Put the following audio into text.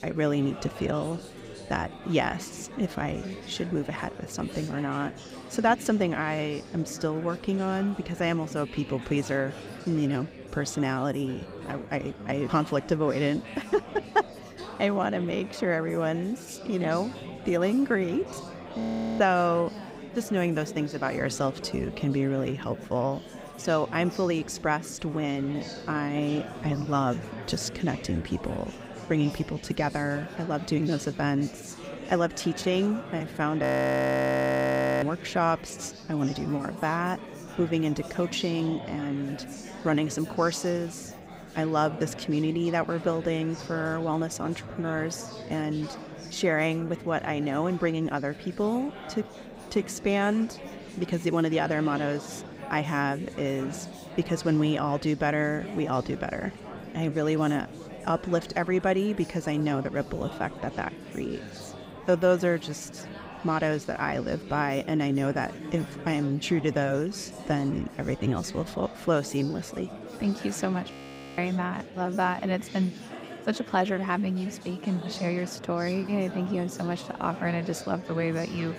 I really need to feel, that yes if i should move ahead with something or not so that's something i am still working on because i am also a people pleaser you know personality i, I, I conflict avoidant i want to make sure everyone's you know feeling great yeah so just knowing those things about yourself too can be really helpful so i'm fully expressed when i i love just connecting people bringing people together. I love doing those events. I love teaching. I found leading workshops. I want to do more of that, moving into coaching and running some courses. I love this community that we're building for wellness entrepreneurs and sharing with what I know and bringing other people to to expand because one of the other mottos I have is because when we all do better, we all do better. I really want to Uplift everybody because I know the ripple effect that that creates. So, those are just mottos that I live by. And I know that if I am true to those, then everything else will flow flow seamlessly. Thank you so much sharing that. Love that. And it's been such a pleasure having you speak and share your story. I think you have so much to offer. And I just love the way that you